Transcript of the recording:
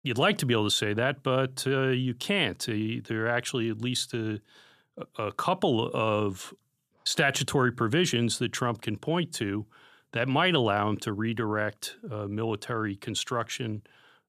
You'd like to be able to say that, but uh, you can't. There are actually at least a, a couple of statutory provisions that Trump can point to that might allow him to redirect uh, military construction